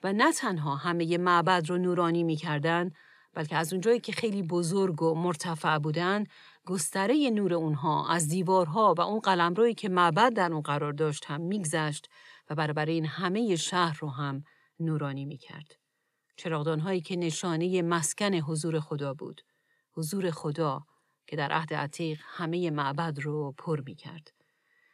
و نه تنها همه معبد رو نورانی می کردن بلکه از اونجایی که خیلی بزرگ و مرتفع بودن گستره نور اونها از دیوارها و اون قلم روی که معبد در اون قرار داشت هم میگذشت و برابر بر این همه شهر رو هم نورانی می کرد. چراغدان هایی که نشانه مسکن حضور خدا بود. حضور خدا که در عهد عتیق همه معبد رو پر می کرد.